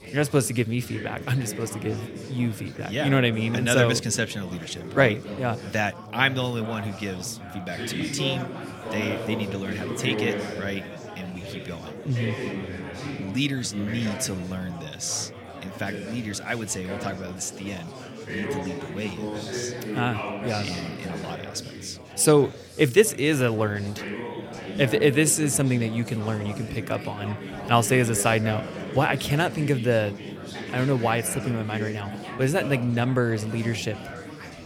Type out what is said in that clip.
you're not supposed to give me feedback i'm just supposed to give you feedback yeah. you know what i mean another so, misconception of leadership right? right yeah that i'm the only one who gives feedback to my team they they need to learn how to take it right and we keep going mm-hmm. leaders need to learn this in fact leaders i would say and we'll talk about this at the end Need to lead the way in this. Uh, yeah. In in a lot of aspects. So, if this is a learned, if, if this is something that you can learn, you can pick up on, and I'll say as a side note, why I cannot think of the, I don't know why it's slipping in my mind right now. What is that like numbers and leadership